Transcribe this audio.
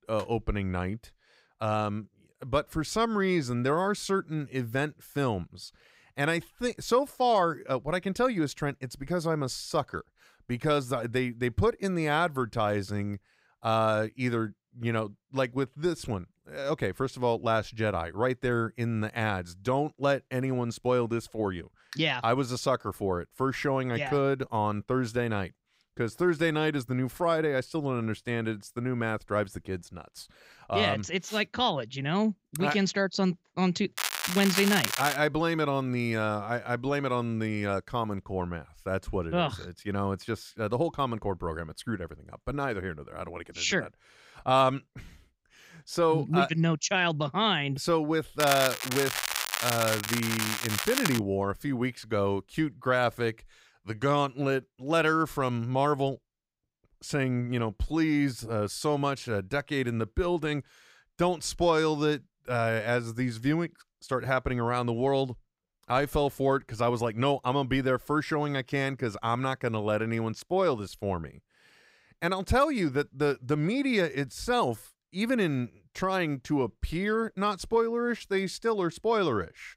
uh, opening night. Um, but for some reason, there are certain event films and I think so far, uh, what I can tell you is Trent, it's because I'm a sucker because they they put in the advertising uh, either you know like with this one. okay, first of all, last Jedi right there in the ads. Don't let anyone spoil this for you. Yeah, I was a sucker for it first showing I yeah. could on Thursday night. Because Thursday night is the new Friday, I still don't understand it. It's the new math drives the kids nuts. Um, yeah, it's, it's like college, you know. Weekend I, starts on on two, Wednesday night. I, I blame it on the uh, I, I blame it on the uh, Common Core math. That's what it Ugh. is. It's you know, it's just uh, the whole Common Core program. It screwed everything up. But neither here nor there. I don't want to get into sure. that. Um, so L- leaving uh, no child behind. So with uh, with uh, the Infinity War a few weeks ago, cute graphic. The Gauntlet letter from Marvel saying, you know, please, uh, so much a decade in the building, don't spoil it. Uh, as these viewings start happening around the world, I fell for it because I was like, no, I'm gonna be there first showing I can because I'm not gonna let anyone spoil this for me. And I'll tell you that the the media itself, even in trying to appear not spoilerish, they still are spoilerish.